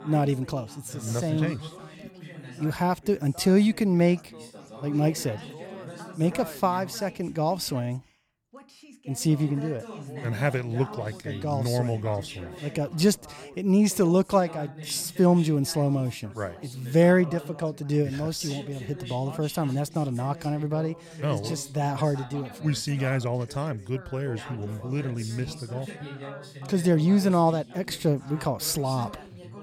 not even close it's the Nothing same changed. you have to until you can make like Mike said. Make a five second golf swing, and see if you can do it. And have it look like a, a golf normal swing. golf swing. Like a just, it needs to look like I filmed you in slow motion. Right. It's very difficult to do, and yes. most of you won't be able to hit the ball the first time. And that's not a knock on everybody. No. It's just that hard to do it. for. We see guys all the time, good players, who will literally miss the golf ball because they're using all that extra. We call it slop